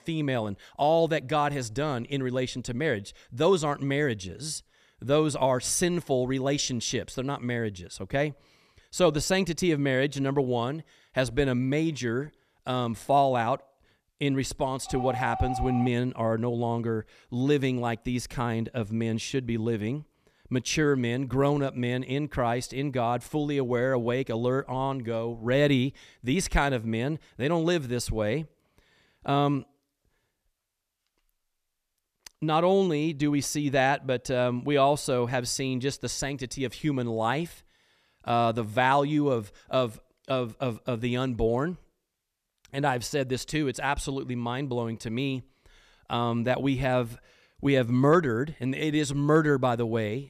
female and all that God has done in relation to marriage. Those aren't marriages, those are sinful relationships. They're not marriages, okay? So the sanctity of marriage, number one, has been a major um, fallout in response to what happens when men are no longer living like these kind of men should be living. Mature men, grown up men in Christ, in God, fully aware, awake, alert, on go, ready, these kind of men, they don't live this way. Um, not only do we see that, but um, we also have seen just the sanctity of human life, uh, the value of, of, of, of, of the unborn. And I've said this too, it's absolutely mind blowing to me um, that we have. We have murdered, and it is murder, by the way.